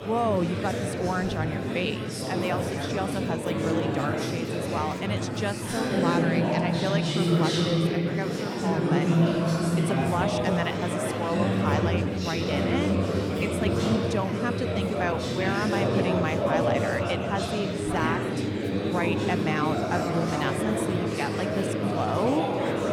whoa you've got this orange on your face and they also she also has like really dark shades as well and it's just so flattering and i feel like her blushes i forget what they're called but it's a blush and then it has a swirl of highlight right in it it's like you don't have to think about where am I putting my highlighter. It has the exact right amount of luminescence so you get like this glow